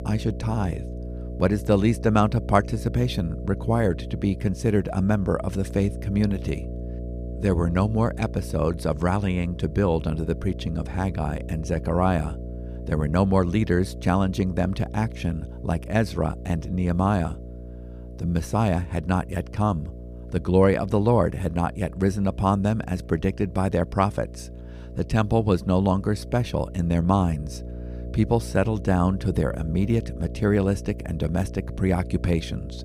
I should tithe? What is the least amount of participation required to be considered a member of the faith community? There were no more episodes of rallying to build under the preaching of Haggai and Zechariah; there were no more leaders challenging them to action like Ezra and Nehemiah. The Messiah had not yet come; the glory of the Lord had not yet risen upon them as predicted by their prophets; the Temple was no longer special in their minds. People settled down to their immediate materialistic and domestic preoccupations.